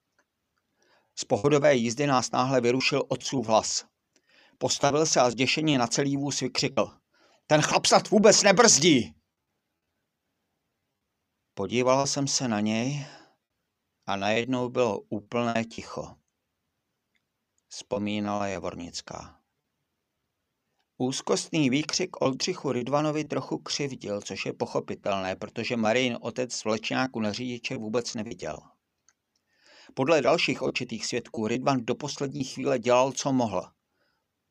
Z pohodové jízdy nás náhle vyrušil otcův hlas. Postavil se a zděšeně na celý vůz vykřikl. Ten chlap vůbec nebrzdí! Podívala jsem se na něj a najednou bylo úplné ticho. Vzpomínala Javornická. Úzkostný výkřik Oldřichu Rydvanovi trochu křivdil, což je pochopitelné, protože Marin otec z na řidiče vůbec neviděl. Podle dalších očitých svědků, Rydvan do poslední chvíle dělal, co mohl.